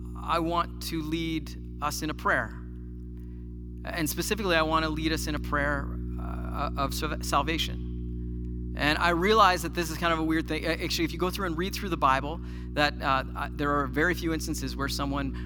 I want to lead us in a prayer. And specifically, I want to lead us in a prayer of salvation and i realize that this is kind of a weird thing actually if you go through and read through the bible that uh, there are very few instances where someone